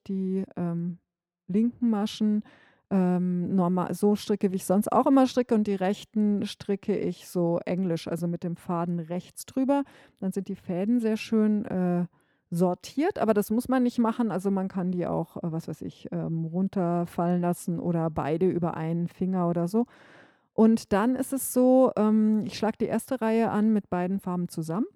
die ähm, linken Maschen ähm, normal so stricke, wie ich sonst auch immer stricke, und die rechten stricke ich so englisch, also mit dem Faden rechts drüber. Dann sind die Fäden sehr schön äh, sortiert, aber das muss man nicht machen. Also man kann die auch, was weiß ich, ähm, runterfallen lassen oder beide über einen Finger oder so. Und dann ist es so: ähm, Ich schlage die erste Reihe an mit beiden Farben zusammen.